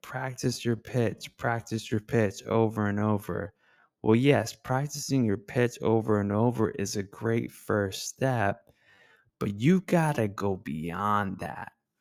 practice your pitch, practice your pitch over and over. Well, yes, practicing your pitch over and over is a great first step, but you've got to go beyond that.